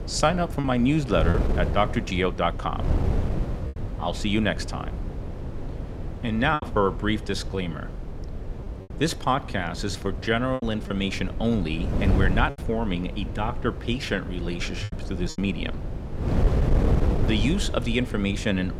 sign up for my newsletter at drgeo.com. I'll see you next time. And now for a brief disclaimer. This podcast is for general information only, and we're not forming a doctor patient relationship through this medium. The use of the information and